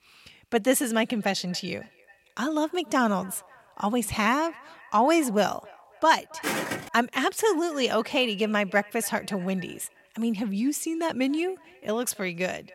But this is my confession to you. I love McDonald's. Always have, always will. But I'm absolutely okay to give my breakfast heart to Wendy's. I mean, have you seen that menu? It looks pretty good.